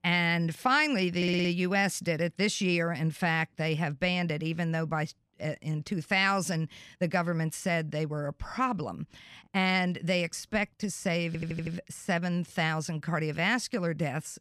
And finally, the US did it this year. In fact, they have banned it, even though by In 2000, the government said they were a problem and they expect to save 7,000 cardiovascular deaths